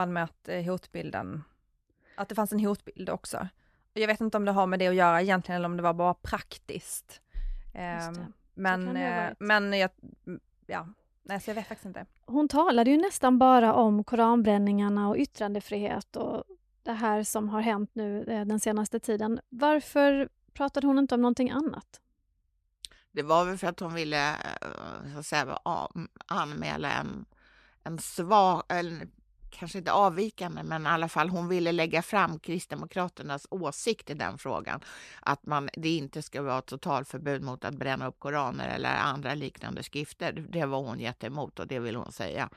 med att hotbilden... Att det fanns en hotbild också. Jag vet inte om det har med det att göra egentligen, eller om det var bara praktiskt. Eh, men, så men jag, ja. Nej, så jag vet faktiskt inte. Hon talade ju nästan bara om koranbränningarna och yttrandefrihet och det här som har hänt nu eh, den senaste tiden. Varför pratade hon inte om någonting annat? Det var väl för att hon ville så att säga, anmäla en, en svag, en, kanske inte avvikande, men i alla fall hon ville lägga fram Kristdemokraternas åsikt i den frågan. Att man, det inte ska vara ett totalförbud mot att bränna upp Koraner eller andra liknande skrifter. Det var hon emot och det ville hon säga.